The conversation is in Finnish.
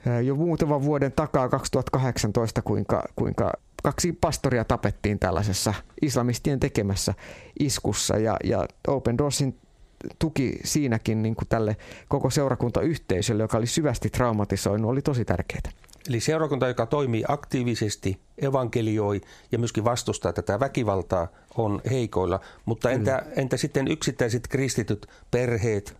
jo muutaman vuoden takaa 2018, kuinka, kuinka kaksi pastoria tapettiin tällaisessa islamistien tekemässä iskussa ja, ja Open Doorsin Tuki siinäkin niin kuin tälle koko seurakuntayhteisölle, joka oli syvästi traumatisoinut, oli tosi tärkeää. Eli seurakunta, joka toimii aktiivisesti, evankelioi ja myöskin vastustaa tätä väkivaltaa, on heikoilla. Mutta entä, entä sitten yksittäiset kristityt perheet,